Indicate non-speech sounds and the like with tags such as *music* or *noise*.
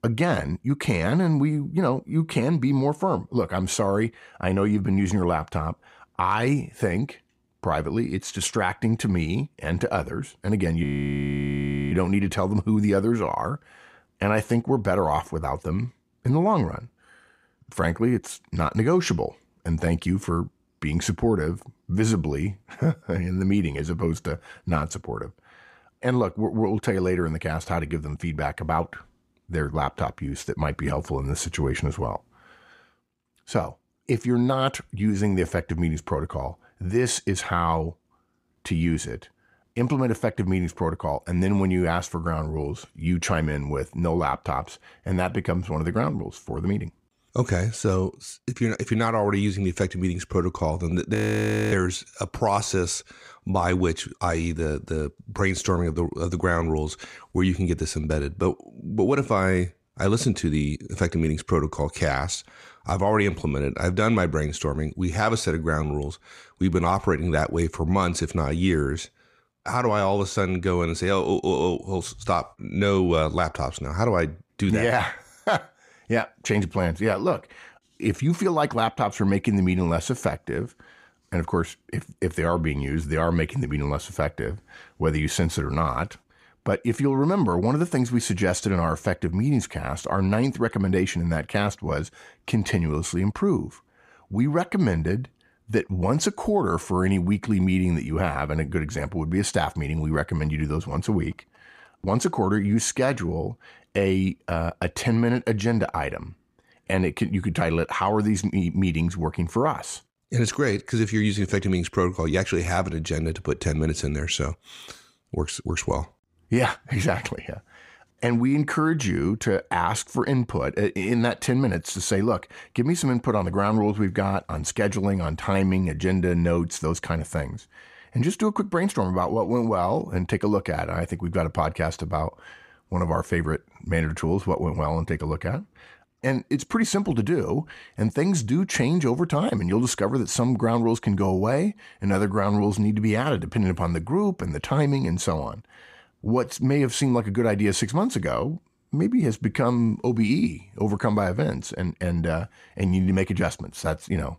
again, you can and we you know, you can be more firm. Look, I'm sorry. I know you've been using your laptop. I think Privately, it's distracting to me and to others. And again, you don't need to tell them who the others are. And I think we're better off without them in the long run. Frankly, it's not negotiable. And thank you for being supportive visibly *laughs* in the meeting as opposed to not supportive. And look, we'll tell you later in the cast how to give them feedback about their laptop use that might be helpful in this situation as well. So if you're not using the effective meetings protocol, this is how. To use it, implement effective meetings protocol, and then when you ask for ground rules, you chime in with "no laptops," and that becomes one of the ground rules for the meeting. Okay, so if you're not, if you're not already using the effective meetings protocol, then there's a process by which, i.e., the the brainstorming of the of the ground rules where you can get this embedded. But but what if I I listened to the Effective Meetings Protocol cast. I've already implemented. I've done my brainstorming. We have a set of ground rules. We've been operating that way for months, if not years. How do I all of a sudden go in and say, "Oh, oh, oh, oh stop! No uh, laptops now." How do I do that? Yeah, *laughs* yeah, change of plans. Yeah, look, if you feel like laptops are making the meeting less effective, and of course, if if they are being used, they are making the meeting less effective, whether you sense it or not. But if you'll remember, one of the things we suggested in our effective meetings cast, our ninth recommendation in that cast was continuously improve. We recommended that once a quarter for any weekly meeting that you have, and a good example would be a staff meeting. We recommend you do those once a week. Once a quarter, you schedule a, uh, a 10 minute agenda item. And it can, you could can title it, How Are These me- Meetings Working for Us? And it's great because if you're using effective meetings protocol, you actually have an agenda to put 10 minutes in there. So it works, works well. Yeah, exactly, yeah. And we encourage you to ask for input in that 10 minutes to say, look, give me some input on the ground rules we've got, on scheduling, on timing, agenda, notes, those kind of things. And just do a quick brainstorm about what went well and take a look at it. I think we've got a podcast about one of our favorite manager tools, what went well and take a look at. It. And it's pretty simple to do and things do change over time and you'll discover that some ground rules can go away and other ground rules need to be added depending upon the group and the timing and so on. What may have seemed like a good idea six months ago maybe has become OBE, overcome by events, and, and, uh, and you need to make adjustments. That's you know